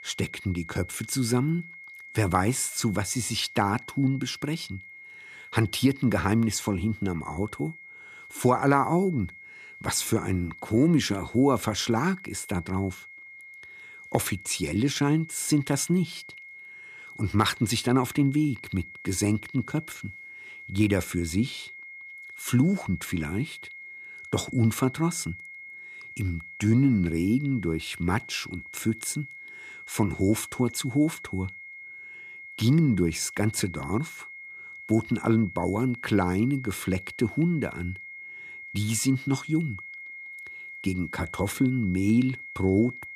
Steckten die Köpfe zusammen? Wer weiß, zu was sie sich da tun, besprechen? Hantierten geheimnisvoll hinten am Auto? Vor aller Augen? Was für ein komischer, hoher Verschlag ist da drauf? Offizielle Scheins sind das nicht. Und machten sich dann auf den Weg mit gesenkten Köpfen. Jeder für sich, fluchend vielleicht, doch unverdrossen, im dünnen Regen durch Matsch und Pfützen, von Hoftor zu Hoftor, gingen durchs ganze Dorf, boten allen Bauern kleine gefleckte Hunde an, die sind noch jung, gegen Kartoffeln, Mehl, Brot,